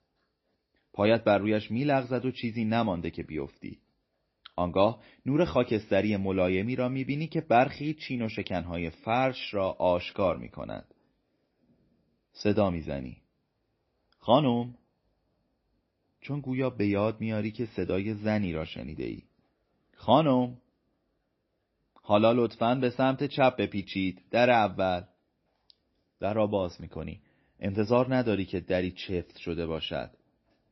پایت بر رویش می لغزد و چیزی نمانده که بیفتی آنگاه نور خاکستری ملایمی را میبینی که برخی چین و شکنهای فرش را آشکار میکند صدا میزنی خانم چون گویا به یاد میاری که صدای زنی را شنیده ای خانم حالا لطفا به سمت چپ بپیچید در اول در را باز میکنی انتظار نداری که دری چفت شده باشد